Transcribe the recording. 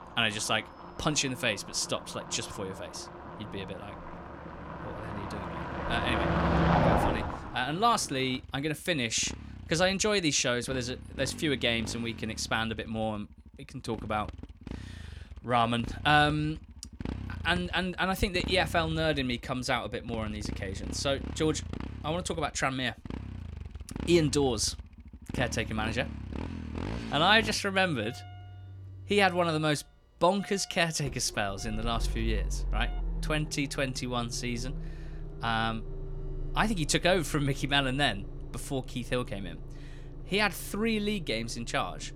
and I just like punch you in the face, but stopped like just before your face. You'd be a bit like, what the hell are you doing, mate? Uh, anyway, quite funny. Uh, and lastly, I'm gonna finish because I enjoy these shows where there's a, there's fewer games and we can expand a bit more and we can talk about. Raman, um, and and and I think the EFL nerd in me comes out a bit more on these occasions. So George, I want to talk about Tranmere. Ian Dawes, caretaker manager, and I just remembered, he had one of the most bonkers caretaker spells in the last few years. Right, 2021 season, um, I think he took over from Mickey Mellon then. Before Keith Hill came in, he had three league games in charge,